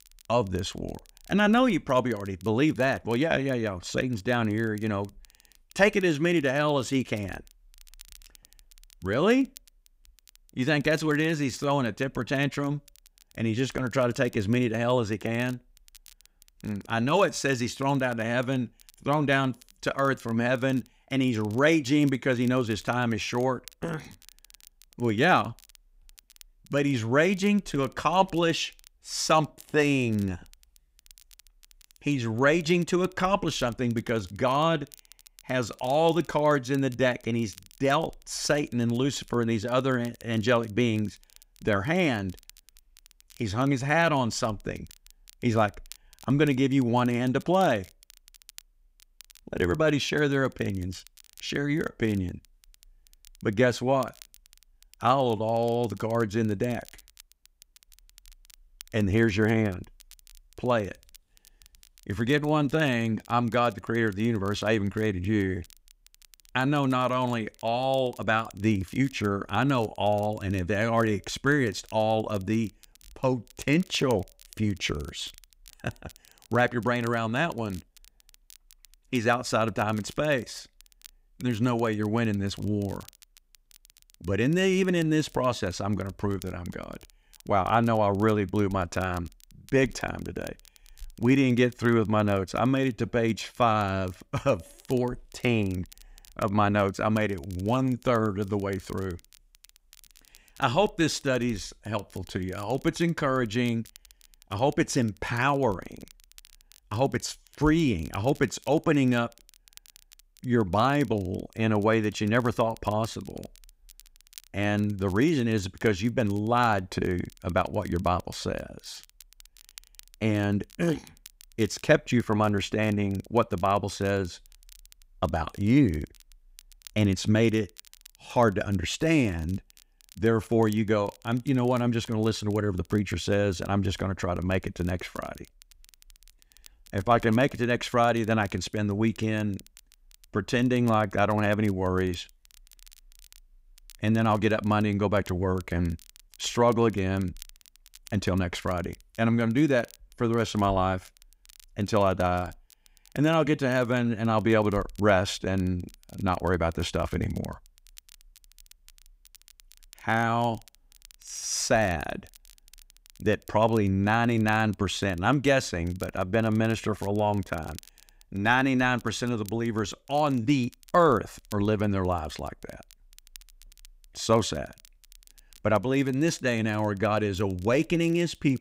of this war and i know you probably already believe that well yeah yeah yeah satan's down here you know taking as many to hell as he can really you think that's what it is he's throwing a temper tantrum and he's just going to try to take as many to hell as he can I know it says he's thrown down to heaven, thrown down to earth from heaven, and he's raging because he knows his time is short. well, yeah, but he's raging to accomplish something. He's raging to accomplish something because God has all the cards in the deck and he's dealt Satan and Lucifer and these other angelic beings their hand. He's hung his hat on something. He's like, I'm going to give you one hand to play. Let everybody share their opinions. Share your opinion. But guess what? I'll hold all the cards in the deck. And here's your hand. Play it. If You're forgetting one thing. I'm God, the creator of the universe. I even created you. I know not only all about the future, I know all, and have already experienced all of the potential futures. wrap your brain around that one he's outside of time and space there's no way you're winning this war but in the even in this process i'm going to prove that i'm god wow i know i really blew my time big time today we didn't get through with my notes i made it to page five of fourteen of my notes i made it one third of the way through i hope this study is helpful to you i hope it's encouraging I hope it's empowering. I hope it's freeing. I hope it's opening up your Bible in a way that you never thought possible. And the reason is because you've been lied to about what your Bible says. And it's kept you from understanding what the Bible says about you. And it's made it hard to understand. Therefore, you go, I'm, you know what? I'm just going to listen to whatever the preacher says and I'm just going to try to make it to next Friday. If I can make it to next Friday, then I can spend the weekend pretending like I don't have any worries. And then I'll get up Monday and go back to work and struggle again until next Friday. And I'm going to do that for the rest of my life until I die. And then I'll get to heaven and I'll be able to rest and not worry about this stuff anymore how sad that probably 99% and I'm guessing but I've been a minister for a long time 99% of the believers on the earth are living their lives like that so sad but I believe in this day and hour God is awakening his